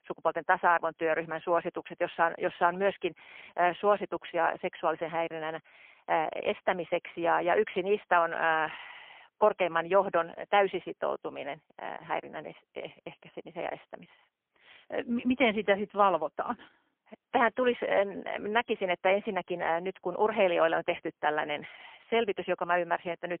sukupuolten tasa-arvon työryhmän suositukset, jossa on, jossa on myöskin suosituksia seksuaalisen häirinnän estämiseksi. Ja, ja yksi niistä on korkeimman johdon täysisitoutuminen häirinnän ehkäisemiseen ja estämiseen. Miten sitä sitten valvotaan? Tähän tulisi, näkisin, että ensinnäkin nyt kun urheilijoille on tehty tällainen selvitys, joka mä ymmärsin, että